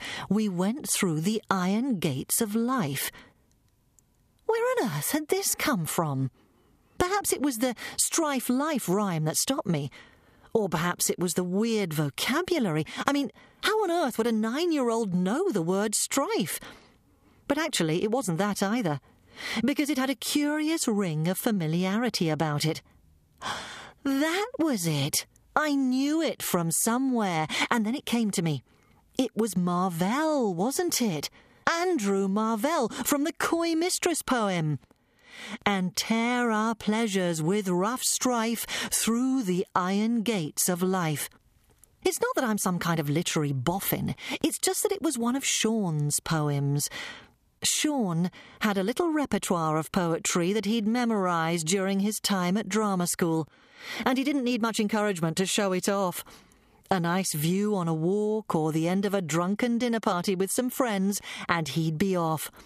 we went through the iron gates of life. Where on earth had this come from? Perhaps it was the strife life rhyme that stopped me. Or perhaps it was the weird vocabulary. I mean, how on earth would a nine year old know the word strife? But actually, it wasn't that either, because it had a curious ring of familiarity about it. That was it! I knew it from somewhere, and then it came to me. It was Marvell, wasn't it? Andrew Marvell from the Coy Mistress poem. And tear our pleasures with rough strife through the iron gates of life. It's not that I'm some kind of literary boffin, it's just that it was one of Sean's poems. Sean had a little repertoire of poetry that he'd memorized during his time at drama school, and he didn't need much encouragement to show it off. A nice view on a walk or the end of a drunken dinner party with some friends, and he'd be off.